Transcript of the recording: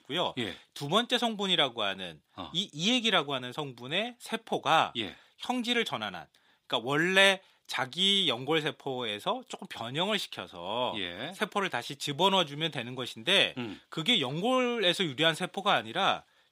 예. 두 번째 성분이라고 하는 어. 이 이액이라고 하는 성분의 세포가 예. 형질을 전환한 그러니까 원래 자기 연골 세포에서 조금 변형을 시켜서 예. 세포를 다시 집어넣어 주면 되는 것인데 음. 그게 연골에서 유리한 세포가 아니라